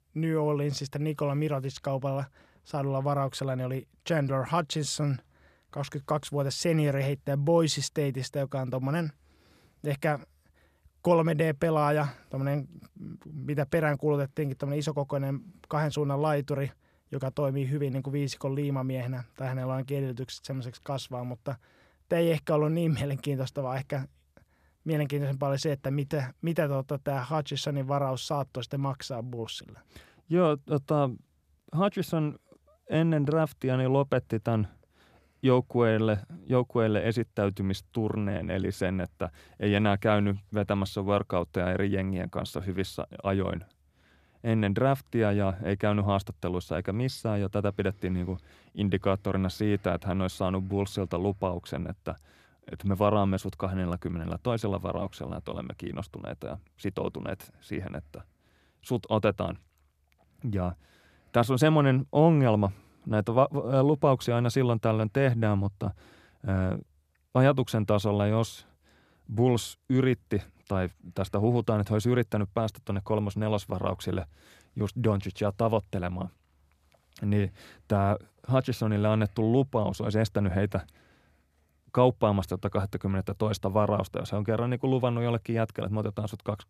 New Orleansista Nikola Mirotis kaupalla saadulla varauksella, niin oli Chandler Hutchinson, 22 vuotta seniori heittäjä Boise Stateista, joka on tuommoinen ehkä 3D-pelaaja, tommonen, mitä perään kulutettiinkin, isokokoinen kahden suunnan laituri – joka toimii hyvin niin kuin viisikon liimamiehenä, tai hänellä on edellytykset semmoiseksi kasvaa, mutta tämä ei ehkä ollut niin mielenkiintoista, vaan ehkä mielenkiintoisen paljon se, että mitä, mitä tota, tämä Hutchisonin varaus saattoi sitten maksaa bussille. Joo, tota, Hutchison ennen draftia niin lopetti tämän joukkueille, esittäytymisturneen, eli sen, että ei enää käynyt vetämässä workoutteja eri jengien kanssa hyvissä ajoin ennen draftia ja ei käynyt haastatteluissa eikä missään, ja tätä pidettiin niin kuin indikaattorina siitä, että hän olisi saanut Bullsilta lupauksen, että, että me varaamme sut 20 toisella varauksella, että olemme kiinnostuneita ja sitoutuneet siihen, että sut otetaan, ja tässä on semmoinen ongelma, näitä va- va- lupauksia aina silloin tällöin tehdään, mutta ää, ajatuksen tasolla, jos Bulls yritti tai tästä huhutaan, että he olisi yrittänyt päästä tuonne kolmos-nelosvarauksille just Donchitia tavoittelemaan, niin tämä Hutchisonille annettu lupaus olisi estänyt heitä kauppaamasta tuota toista varausta. Jos se on kerran niin kuin luvannut jollekin jätkelle, että me otetaan sinut